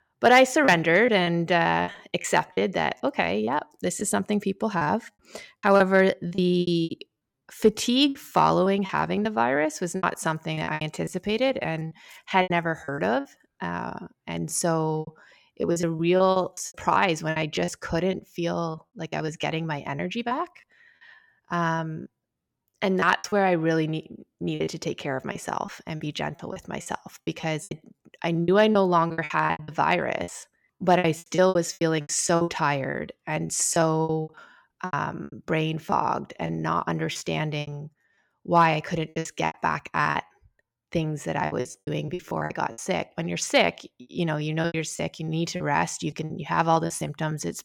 But I surrendered and uh, accepted that, okay, yeah, this is something people have. However, the fatigue following having the virus was not something that I anticipated and had never heard of. Uh, and so it was a real surprise when I just couldn't feel like I was getting my energy back, um, and that's where I really ne- needed to take care of myself and be gentle with myself because I I knew I no longer had the virus, but I still was feeling so tired and so um, brain fogged and not understanding why I couldn't just get back at things that i was doing before i got sick when you're sick you know you know you're sick you need to rest you can you have all the symptoms it's